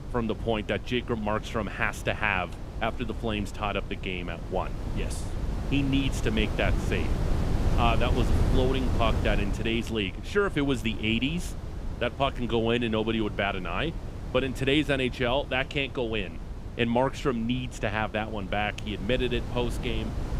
from the point that Jacob Markstrom has to have after the flames tied up the game at one. Yes. He needs to make that save. Uh, that was a floating puck that in today's league sure if it was the 80s that puck can go in and nobody would bat an eye but in today's nhl that can't go in and markstrom needs to have that one back he admitted it post game